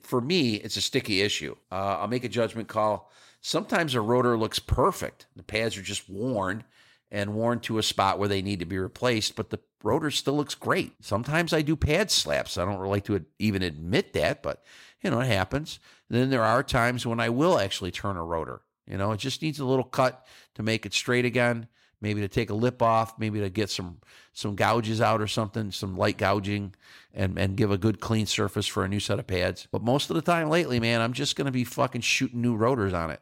for me it's a sticky issue uh, I'll make a judgment call. Sometimes a rotor looks perfect. The pads are just worn and worn to a spot where they need to be replaced, but the rotor still looks great. Sometimes I do pad slaps. I don't really like to even admit that, but you know, it happens. And then there are times when I will actually turn a rotor. You know, it just needs a little cut to make it straight again, maybe to take a lip off, maybe to get some some gouges out or something, some light gouging and and give a good clean surface for a new set of pads. But most of the time lately, man, I'm just gonna be fucking shooting new rotors on it.